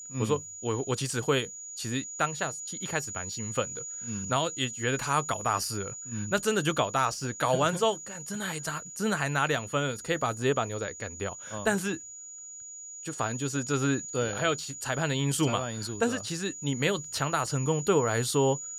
。我说我我其实会其实当下其一开始蛮兴奋的，嗯、然后也觉得他要搞大事了。嗯、那真的就搞大事，搞完之后干 ，真的还扎，真的还拿两分了，可以把直接把牛仔干掉。嗯、但是就反正就是这是对，还有其裁判的因素嘛，素是但是其实你没有强打成功，对我来说